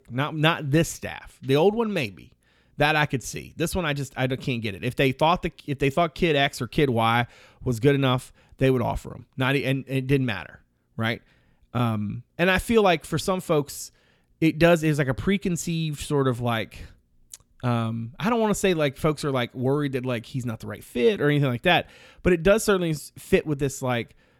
Not not this staff. The old one maybe. That I could see. This one I just I can't get it. If they thought the if they thought kid X or kid Y was good enough, they would offer them. Not and it didn't matter, right? Um, and I feel like for some folks it does is like a preconceived sort of like um i don't want to say like folks are like worried that like he's not the right fit or anything like that but it does certainly fit with this like